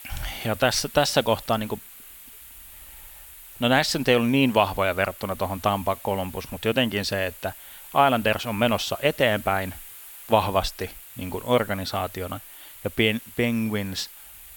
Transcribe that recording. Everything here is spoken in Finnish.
ja tässä, tässä kohtaa, niinku, no näissä ei ollut niin vahvoja verrattuna tuohon Tampa Columbus, mutta jotenkin se, että Islanders on menossa eteenpäin vahvasti niin kuin organisaationa, ja pien, Penguins